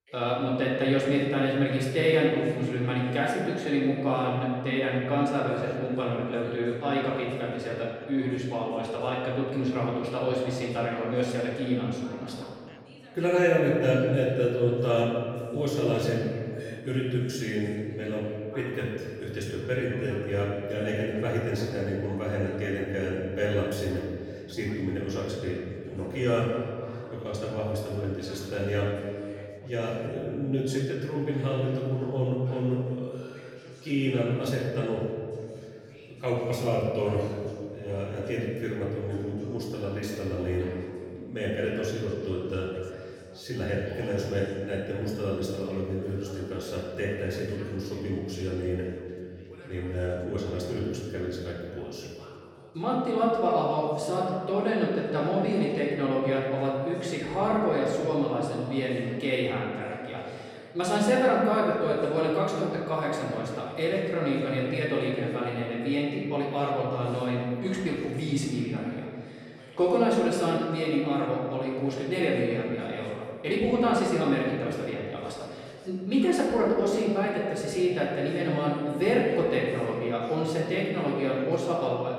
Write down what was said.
Ö, mutta että jos mietitään esimerkiksi teidän tutkimusryhmänne niin käsitykseni mukaan, teidän kansainväliset kumppanuudet löytyy aika pitkälti sieltä Yhdysvalloista, vaikka tutkimusrahoitusta olisi vissiin tarjolla myös sieltä Kiinan suunnasta. Kyllä näin on, että, että tuota, USA: yhdysvalloissa yrityksiin. Meillä on pitkät yhteistyöperinteet ja, ja eikä nyt vähiten sitä niin kuin vähennä tietenkään Bellapsin siirtyminen osaksi Nokiaa, joka on sitä vahvistanut entisestään. Ja, ja nyt sitten Trumpin hallinto, kun on, on, Kiinan asettanut kauppasaartoon ja, ja tietyt firmat on niin kuin mustalla listalla, niin meidän kädet on sidottu, että sillä hetkellä, jos me näiden mustatallistalla olevien yritysten kanssa tehtäisiin tutkimussopimuksia, niin, niin USA-laiset yritykset kävelisivät kaikki pois. Matti Latvaaho, sä oot todennut, että mobiiliteknologiat ovat yksi harvoja suomalaisen viennin keihäänkärkiä. Mä sain sen verran kaivettu, että vuonna 2018 elektroniikan ja tietoliikennevälineiden vienti oli arvoltaan noin 1,5 miljardia. Kokonaisuudessaan viennin arvo oli 64 miljardia euroa. Eli puhutaan siis ihan merkittävästä vientialasta. miten sä purat osiin väitettäsi siitä, että nimenomaan verkkoteknologia on se teknologian osa-alue,